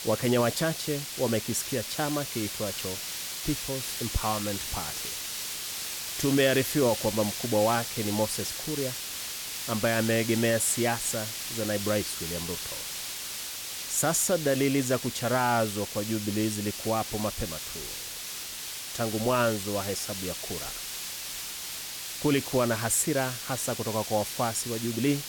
wakenya wachache wamekisikia chama kiitwacho peoples empowerment party tumearifiwa kwamba mkubwa wake ni moses kuria ambaye ameegemea siasa za nibrais william ruto sasa dalili za kucharazwa kwa jubilii zilikuwapo mapema tu tangu mwanzo wa hesabu ya kura kulikuwa na hasira hasa kutoka kwa wafuasi wa jubilii